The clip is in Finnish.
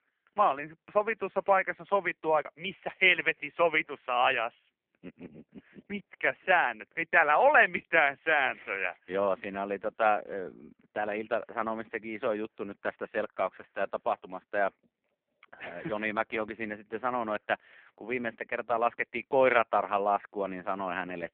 Mä olin sovitussa paikassa sovittu aika. Missä helvetin sovitussa ajassa? Mitkä säännöt? Ei täällä ole mitään sääntöjä. Joo, siinä oli tota, täällä Ilta-Sanomissakin iso juttu nyt tästä selkauksesta ja tapahtumasta. Ja Ää, Joni Mäki onkin siinä sitten sanonut, että kun viimeistä kertaa laskettiin koiratarhan laskua, niin sanoi hänelle,